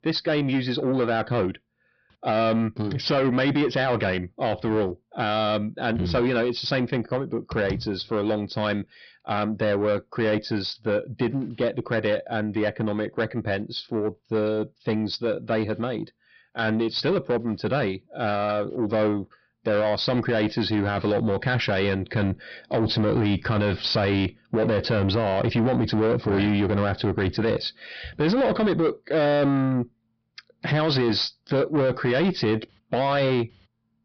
this game uses all of our code. Um mm. so maybe it 's our game after all um and mm. so you know it 's the same thing comic book creators for a long time um there were creators that didn't get the credit and the economic recompense for the things that they had made and it's still a problem today uh although there are some creators who have a lot more cachet and can ultimately kind of say what their terms are. If you want me to work for right. you, you 're going to have to agree to this but there's a lot of comic book um Houses that were created by